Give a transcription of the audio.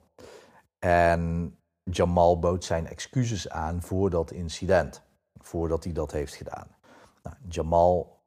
en. Jamal bood zijn excuses aan voor dat incident. Voordat hij dat heeft gedaan. Nou, Jamal,